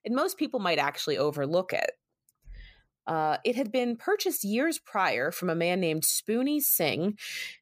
and most people might actually overlook it. Uh, it had been purchased years prior from a man named Spoonie Singh,